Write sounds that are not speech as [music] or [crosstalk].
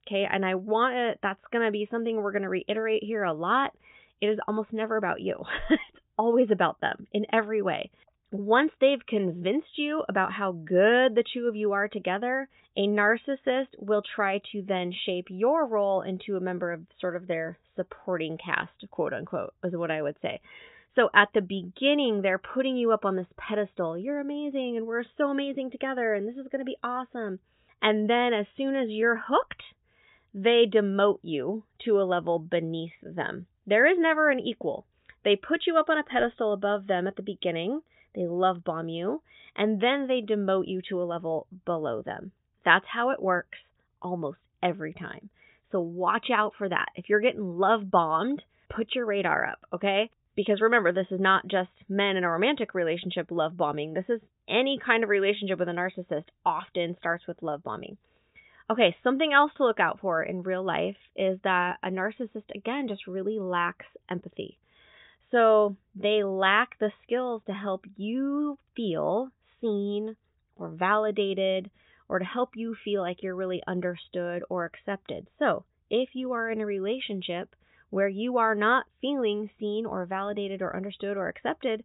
Okay, and I want to, that's going to be something we're going to reiterate here a lot. It is almost never about you, [laughs] it's always about them in every way. Once they've convinced you about how good the two of you are together, a narcissist will try to then shape your role into a member of sort of their supporting cast, quote unquote, is what I would say. So at the beginning, they're putting you up on this pedestal. You're amazing, and we're so amazing together, and this is going to be awesome. And then as soon as you're hooked, they demote you to a level beneath them. There is never an equal. They put you up on a pedestal above them at the beginning, they love bomb you, and then they demote you to a level below them. That's how it works almost every time. So watch out for that. If you're getting love bombed, put your radar up, okay? Because remember, this is not just men in a romantic relationship love bombing. This is any kind of relationship with a narcissist often starts with love bombing. Okay, something else to look out for in real life is that a narcissist, again, just really lacks empathy. So they lack the skills to help you feel seen or validated or to help you feel like you're really understood or accepted. So if you are in a relationship where you are not feeling seen or validated or understood or accepted,